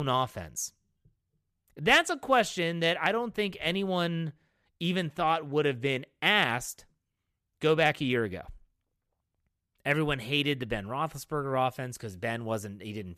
offense? That's a question that I don't think anyone even thought would have been asked go back a year ago. Everyone hated the Ben Roethlisberger offense because Ben wasn't, he didn't